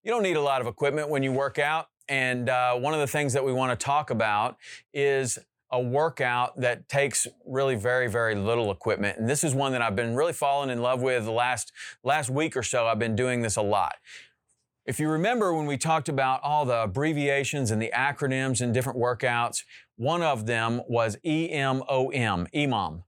You don't need a lot of equipment when you work out. And uh, one of the things that we want to talk about is a workout that takes really very, very little equipment. And this is one that I've been really falling in love with the last, last week or so. I've been doing this a lot. If you remember when we talked about all the abbreviations and the acronyms and different workouts, one of them was EMOM, EMOM,